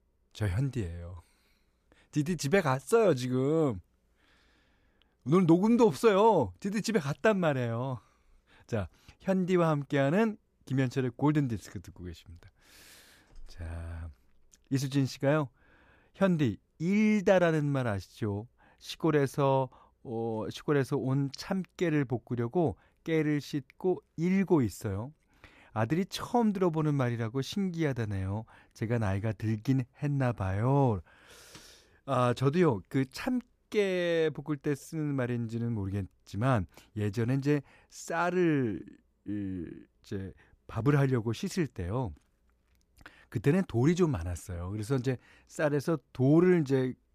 저 현디예요. 디디 집에 갔어요, 지금. 오늘 녹음도 없어요. 디디 집에 갔단 말이에요. 자, 현디와 함께하는 김현철의 골든 디스크 듣고 계십니다. 자, 이수진 씨가요. 현디, 일다라는 말 아시죠? 시골에서 어, 시골에서 온 참깨를 볶으려고 깨를 씻고 읽고 있어요. 아들이 처음 들어보는 말이라고 신기하다네요. 제가 나이가 들긴 했나 봐요. 아 저도요. 그 참깨 볶을 때 쓰는 말인지는 모르겠지만 예전에 이제 쌀을 이제 밥을 하려고 씻을 때요. 그때는 돌이 좀 많았어요. 그래서 이제 쌀에서 돌을 이제